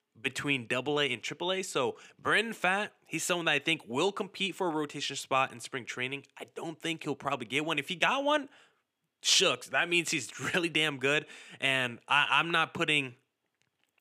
between Double A AA and Triple A. So Brendan Fat, he's someone that I think will compete for a rotation spot in spring training. I don't think he'll probably get one. If he got one, shucks, that means he's really damn good, and I, I'm not putting.